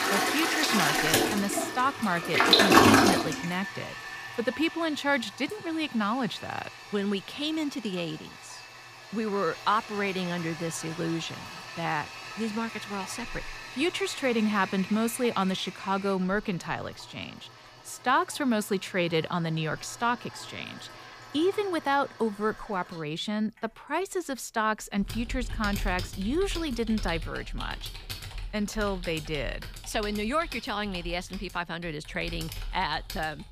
the futures market and the stock market became intimately connected but the people in charge didn't really acknowledge that. When we came into the 80s, we were operating under this illusion that these markets were all separate. Futures trading happened mostly on the Chicago Mercantile Exchange. Stocks were mostly traded on the New York Stock Exchange. Even without overt cooperation, the prices of stocks and futures contracts usually didn't diverge much until they did. So in New York you're telling me the S&P 500 is trading at um,